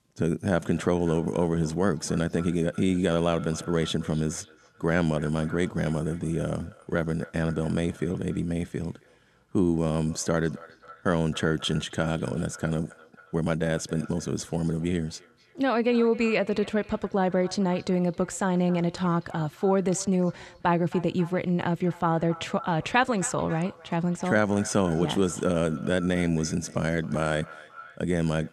to have control over over his works. And I think he got, he got a lot of inspiration from his grandmother, my great grandmother, the uh, Reverend Annabelle Mayfield, A.B. Mayfield, who um, started her own church in Chicago, and that's kind of where my dad spent most of his formative years no again you will be at the detroit public library tonight doing a book signing and a talk uh, for this new biography that you've written of your father Tra- uh, traveling soul right traveling soul traveling soul which yeah. was uh, that name was inspired by again my,